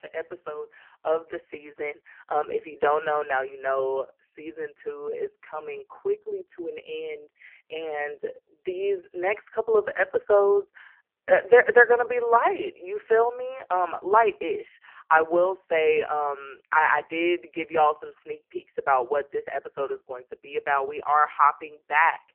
episode of the season um if you don't know now you know season two is coming quickly to an end and these next couple of episodes uh, they're, they're gonna be light you feel me um light-ish i will say um I, I did give y'all some sneak peeks about what this episode is going to be about we are hopping back